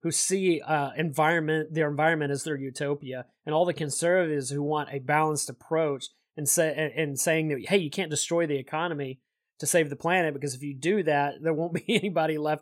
who see uh, environment their environment as their utopia, and all the conservatives who want a balanced approach and say and, and saying that hey, you can't destroy the economy to save the planet because if you do that, there won't be anybody